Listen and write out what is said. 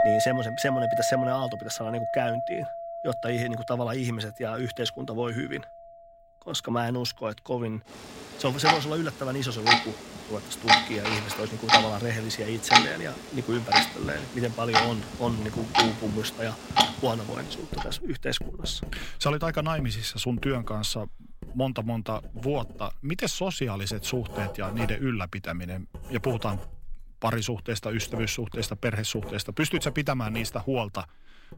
Niin semmoinen, pitäisi, semmoinen, aalto pitäisi saada niin käyntiin, jotta niin tavallaan ihmiset ja yhteiskunta voi hyvin. Koska mä en usko, että kovin... Se, on, se voisi olla yllättävän iso se luku, kun tutkia ihmiset olisi niin tavallaan rehellisiä itselleen ja niin ympäristölleen. Että miten paljon on, on niin uupumusta ja huonovointisuutta tässä yhteiskunnassa. Se oli aika naimisissa sun työn kanssa monta, monta vuotta. Miten sosiaaliset suhteet ja niiden ylläpitäminen? Ja puhutaan parisuhteista, ystävyyssuhteista, perhesuhteista. Pystytkö sä pitämään niistä huolta